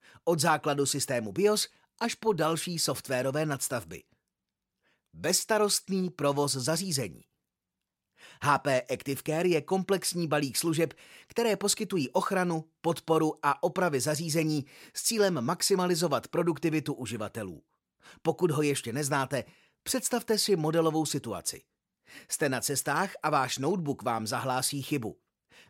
od základu systému BIOS až po další softwarové nadstavby. Bezstarostný provoz zařízení. HP ActiveCare je komplexní balík služeb, které poskytují ochranu, podporu a opravy zařízení s cílem maximalizovat produktivitu uživatelů. Pokud ho ještě neznáte, Představte si modelovou situaci. Jste na cestách a váš notebook vám zahlásí chybu.